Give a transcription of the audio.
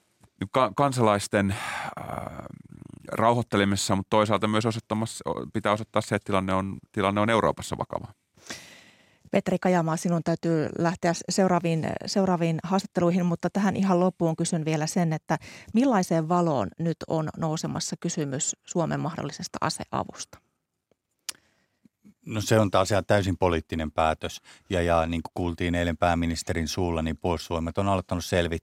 kansalaisten rauhoittelimisessa, mutta toisaalta myös pitää osoittaa se, että tilanne on, tilanne on Euroopassa vakava. Petri Kajamaa, sinun täytyy lähteä seuraaviin, seuraaviin haastatteluihin, mutta tähän ihan loppuun kysyn vielä sen, että millaiseen valoon nyt on nousemassa kysymys Suomen mahdollisesta aseavusta. No se on taas ihan täysin poliittinen päätös. Ja, ja niin kuin kuultiin eilen pääministerin suulla, niin Puolustusvoimet on aloittanut